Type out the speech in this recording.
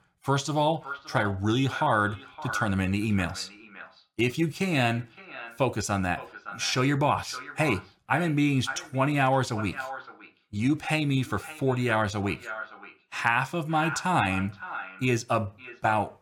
first of all, try really hard to turn them into emails, if you can. Focus on that. Show your boss, hey, I'm in meetings 20 hours a week. You pay me for 40 hours a week. Half of my time is about